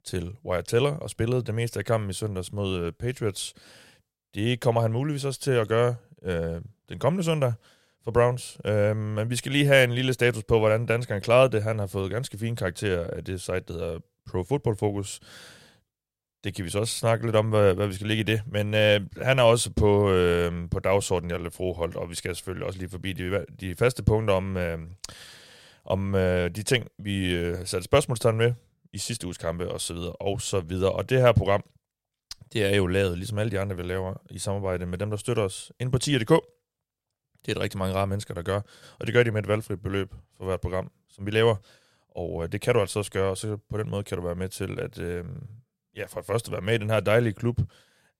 til Wyatt Teller og spillede det meste af kampen i søndags mod Patriots. Det kommer han muligvis også til at gøre øh, den kommende søndag, for Browns. Uh, men vi skal lige have en lille status på, hvordan danskeren klarede det. Han har fået ganske fine karakterer af det site, der hedder Pro Football Focus. Det kan vi så også snakke lidt om, hvad, hvad vi skal ligge i det. Men uh, han er også på, uh, på dagsordenen, jeg lidt forholdt, og vi skal selvfølgelig også lige forbi de, de faste punkter om, uh, om uh, de ting, vi uh, satte spørgsmålstegn med i sidste uges kampe og så videre og så videre. Og det her program, det er jo lavet, ligesom alle de andre, vi laver i samarbejde med dem, der støtter os ind på 10.dk. Det er der rigtig mange rare mennesker, der gør, og det gør de med et valgfrit beløb for hvert program, som vi laver. Og det kan du altså også gøre, og så på den måde kan du være med til at, øh, ja, for det første være med i den her dejlige klub